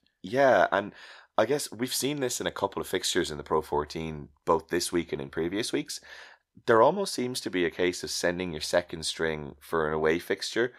Yeah, and I guess we've seen this in a couple of fixtures in the Pro 14, both this week and in previous weeks. There almost seems to be a case of sending your second string for an away fixture